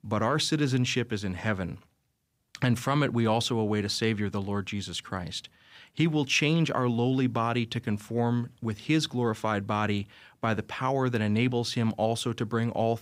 but our citizenship is in heaven, and from it we also await a Savior, the Lord Jesus Christ. He will change our lowly body to conform with His glorified body by the power that enables Him also to bring all